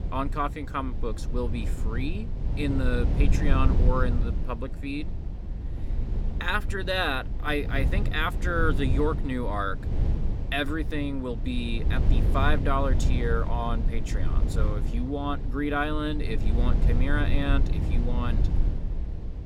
on Coffee and Comic Books will be free in the Patreon or in the public feed. After that, I, I think after the York New Arc everything will be at the $5 tier on Patreon. So if you want Greed Island, if you want Chimera Ant, if you want